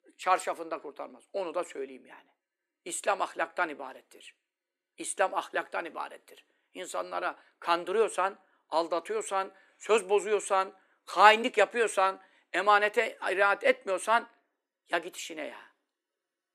çarşafın da kurtarmaz. Onu da söyleyeyim yani. İslam ahlaktan ibarettir. İslam ahlaktan ibarettir. İnsanlara kandırıyorsan, aldatıyorsan, söz bozuyorsan, hainlik yapıyorsan, emanete rahat etmiyorsan ya git işine ya.